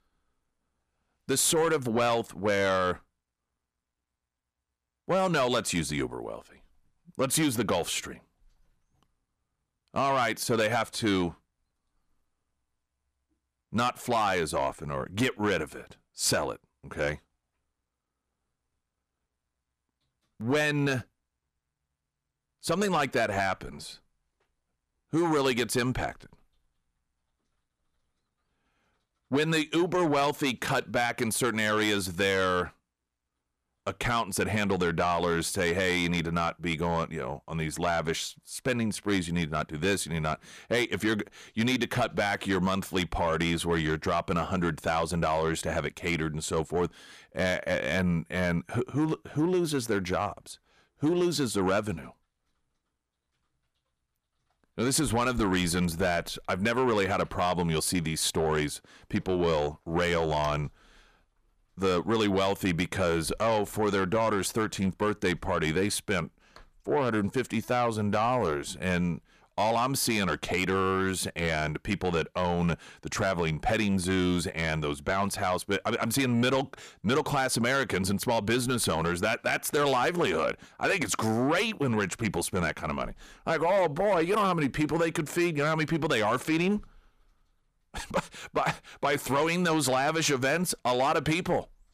the sort of wealth where, well, no, let's use the uber wealthy. Let's use the Gulf Stream. All right, so they have to not fly as often or get rid of it, sell it, okay? When. Something like that happens who really gets impacted when the Uber wealthy cut back in certain areas their accountants that handle their dollars say hey, you need to not be going you know on these lavish spending sprees you need to not do this you need not hey if you' you need to cut back your monthly parties where you're dropping hundred thousand dollars to have it catered and so forth and, and and who who loses their jobs? who loses the revenue? Now, this is one of the reasons that I've never really had a problem. You'll see these stories. People will rail on the really wealthy because, oh, for their daughter's 13th birthday party, they spent $450,000. And. All I'm seeing are caterers and people that own the traveling petting zoos and those bounce house. But I'm seeing middle middle class Americans and small business owners. That that's their livelihood. I think it's great when rich people spend that kind of money. Like, oh boy, you know how many people they could feed. You know how many people they are feeding by by throwing those lavish events. A lot of people.